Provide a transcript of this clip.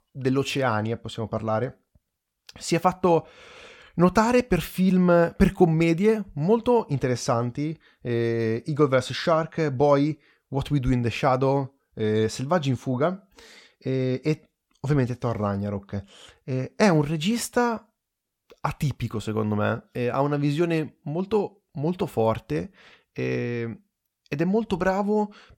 dell'Oceania possiamo parlare, si è fatto notare per film, per commedie molto interessanti: eh, Eagle vs. Shark, Boy, What We Do in the Shadow, eh, Selvaggi in Fuga eh, e ovviamente Thor Ragnarok. Eh, è un regista atipico, secondo me. Eh, ha una visione molto, molto forte eh, ed è molto bravo